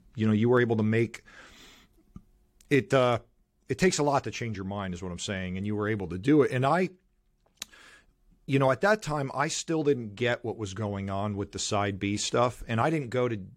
you know, you were able to make it, uh, it takes a lot to change your mind is what I'm saying. And you were able to do it. And I, you know, at that time I still didn't get what was going on with the side B stuff and I didn't go to